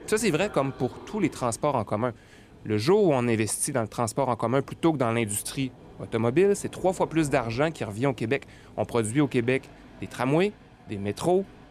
Ça, c'est vrai comme pour tous les transports en commun. Le jour où on investit dans le transport en commun plutôt que dans l'industrie automobile, c'est trois fois plus d'argent qui revient au Québec. On produit au Québec des tramways, des métros,